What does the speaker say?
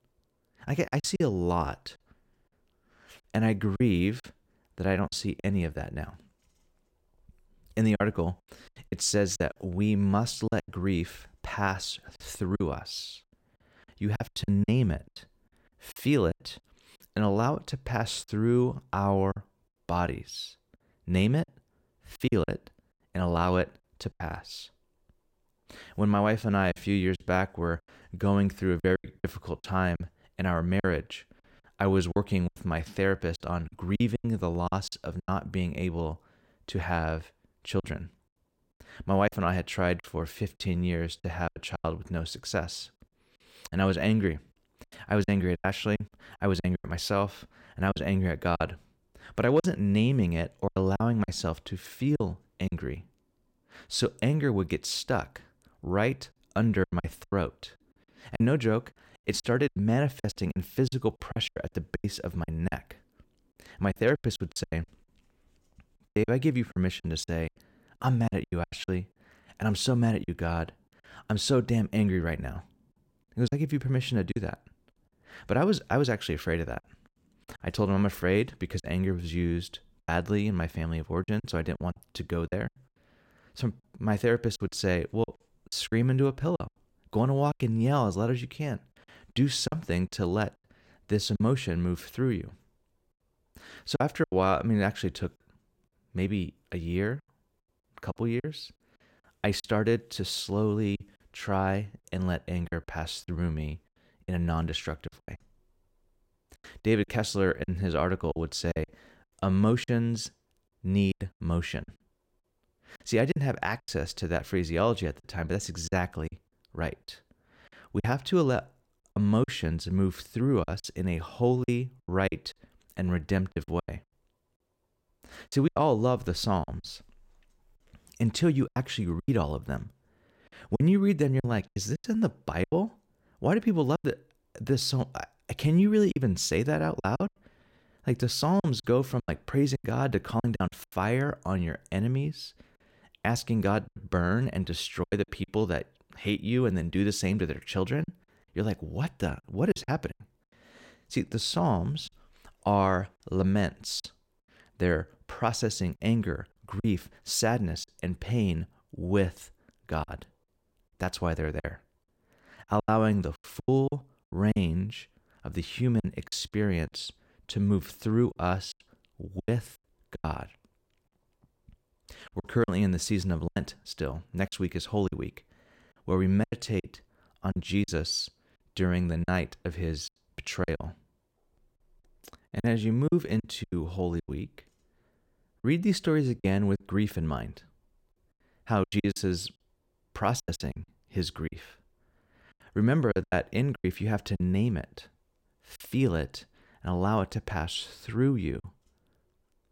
I get, I see a lot, and I grieve that I don't see any of that now. In the article, it says that we must let grief pass through us. You have to name it, feel it, and allow it to pass through our bodies. Name it, feel it, and allow it to pass. When my wife and I a few years back were going through a very difficult time in our marriage, I was working with my therapist on grieving the loss of not being able to have. Children. My wife and I had tried for 15 years to have a child with no success. And I was angry. I was angry at Ashley. I was angry at myself. And I was angry at God. But I wasn't naming it or allowing myself to feel angry. So anger would get stuck right under my throat. And no joke, it started manifesting in physical pressure at the base of my neck. My therapist would say, Dave, I give you permission to say, I'm mad at you, Ashley, and I'm so mad at you, God. I'm so damn angry right now. He was I give you permission to do that, but I was I was actually afraid of that. I told him I'm afraid because anger was used badly in my family of origin, so I didn't want to go there. So my therapist would say, Well, scream into a pillow, go on a walk and yell as loud as you can, do something to let this emotion move through you. So after a while, I mean, it actually took. Maybe a year, a couple years, I started to slowly try and let anger pass through me in a non destructive way. David Kessler, in his article, would say, Emotions need motion. See, I didn't have access to that phraseology at the time, but that's exactly right. We have to let emotions move through us in a holy, right, and redemptive way see we all love the psalms until you actually read all of them when you read them you're like is this in the bible why do people love this song the, can you really even say that out loud like the psalms go from like praising god to calling down fire on your enemies asking god to burn and destroy the people that hate you and then do the same to their children you're like what the what is happening see the psalms are laments they're processing anger, grief, sadness, and pain with God. That's why they're there, allowing the full range of the human experience to move through us with God. We're currently in the season of Lent still. Next week is Holy Week, where we meditate on Jesus during the night of his betrayal. And as you move into Holy Week, read these stories again with grief in mind, how Jesus is processing his grief. Remember that in grief, you have to name it, feel it, and allow it to pass through you.